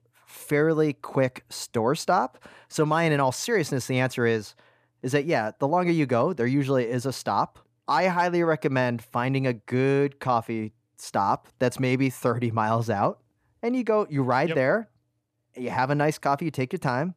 fairly quick store stop. So mine in all seriousness, the answer is is that yeah, the longer you go, there usually is a stop. I highly recommend finding a good coffee stop that's maybe thirty miles out. And you go you ride yep. there, you have a nice coffee, you take your time,